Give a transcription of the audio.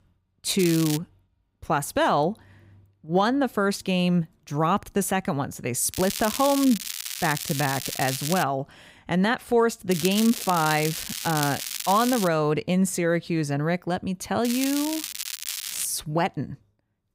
to bell won the first game, dropped the second one. So they split the home back to back as well. And that forced the game five. uh, on the road in syracuse and rick let me tell you sweating